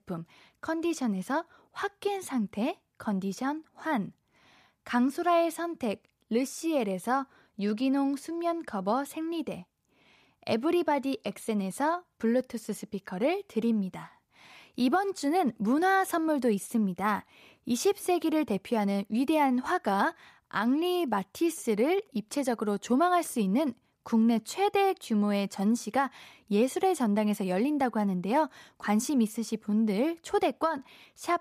컨디션에서 확깬 상태 컨디션 환 강소라의 선택 르시엘에서 유기농 숙면 커버 생리대 에브리바디 엑센에서 블루투스 스피커를 드립니다. 이번 주는 문화 선물도 있습니다. 20세기를 대표하는 위대한 화가 앙리 마티스를 입체적으로 조망할 수 있는 국내 최대 규모의 전시가 예술의 전당에서 열린다고 하는데요. 관심 있으신 분들 초대권